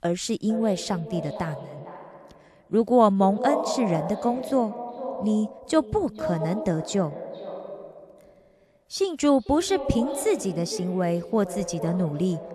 而是因为上帝的大能。如果蒙恩是人的工作，你就不可能得救。信主不是凭自己的行为或自己的努力。